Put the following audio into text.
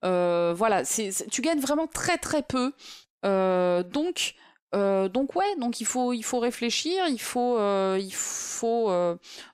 voilà, c'est, c'est... tu gagnes vraiment très très peu. Euh, donc, euh, donc ouais, donc il faut il faut réfléchir, il faut euh, il faut euh,